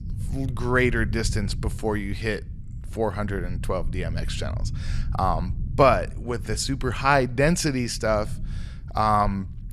greater distance before you hit 412 dmx channels um, but with the super high density stuff um,